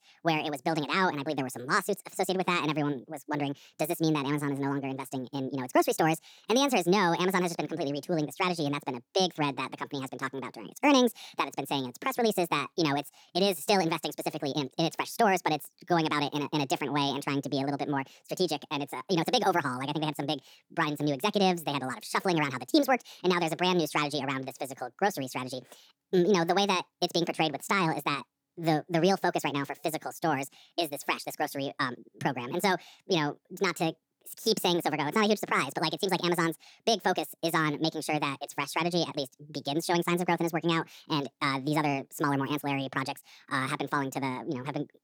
where it was building it out and I believe there were some lawsuits associated with that and everyone was wondering does this mean that Amazon is no longer investing in you know its grocery stores and the answer is no amazon has just been completely retooling the strategy and that's been a Big thread that the company has been talking about during its earnings, that it's been saying in its press releases, that you know it's it is still investing specifically in, in its fresh stores, but it's going about it in a in a different way and trying to be a little bit more strategic. And it's a you know it's a big overhaul. Like I think they had some big brought in some new executives, they had a lot of shuffling around how the teams worked, and now there's a brand new strategy around this physical grocery strategy. You know the way that it's being portrayed with style is that the the real focus right now for physical stores is this fresh this grocery um program and so you know not to keep saying this over go it's not a huge surprise but like it seems like amazon's big focus is on making sure that its fresh strategy at least begins showing signs of growth and is working out and uh, these other smaller more ancillary projects uh have been falling to the you know have been